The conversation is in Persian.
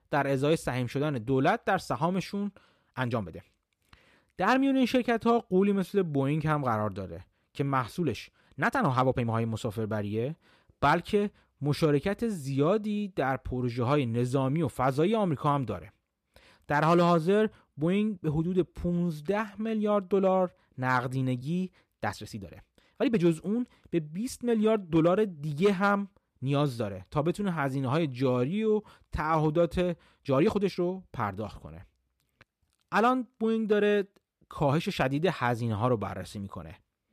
در ازای سهم شدن دولت در سهامشون انجام بده در میون این شرکت ها قولی مثل بوینگ هم قرار داره که محصولش نه تنها هواپیماهای مسافربریه بلکه مشارکت زیادی در پروژه های نظامی و فضایی آمریکا هم داره. در حال حاضر بوئینگ به حدود 15 میلیارد دلار نقدینگی دسترسی داره. ولی به جز اون به 20 میلیارد دلار دیگه هم نیاز داره تا بتونه هزینه های جاری و تعهدات جاری خودش رو پرداخت کنه. الان بوئینگ داره کاهش شدید هزینه ها رو بررسی می کنه